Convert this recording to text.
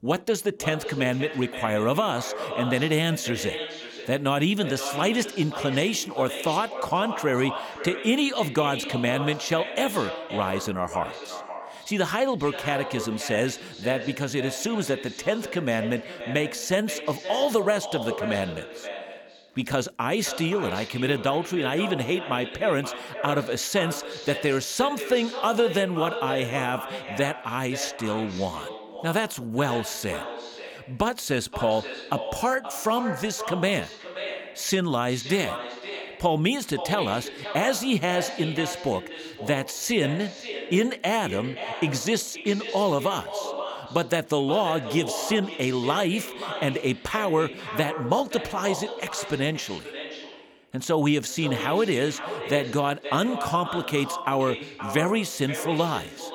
What does the tenth commandment require of us? and then it answers it that not even the slightest inclination or thought contrary to any of God's commandments shall ever rise in our hearts. See, the Heidelberg Catechism says that because it assumes that the 10th commandment makes sense of all the rest of the commandments. Because I steal and I commit adultery and I even hate my parents out of a sense that there's something other than what I have that I still want. Now, that's well said. But, says Paul, apart from this command, sin lies dead. Paul means to tell us, as he has in this book, that sin. In Adam exists in all of us, but that the law gives sin a life and a power that multiplies it exponentially. And so we have seen how it is that God uncomplicates our very sinful lives.